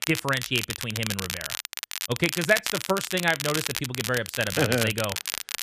differentiate between him and rivera okay because that's the first thing i've noticed that people get very upset about as they go